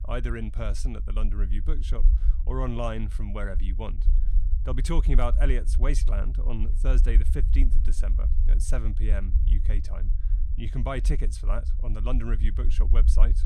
either in person at the London Review Bookshop or online from wherever you want. They'll be talking about Elliot's Wasteland on Thursday, the fifteenth of December, at seven PM UK time. You can buy tickets for that on the London Review Bookshop website